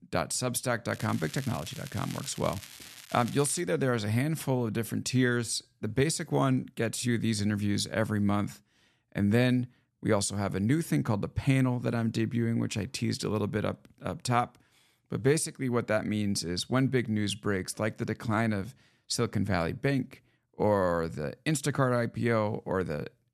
Bigtechnology.com works well. Um, you'll see that there is a handful of different tiers. The basic one gets you these interviews every month, and then we also have a new thing called the panel that I'm debuting, which I teased a little bit up up top. But basically, what that means is, when big news breaks, like the decline of Silicon Valley Bank or the Instacart IPO or the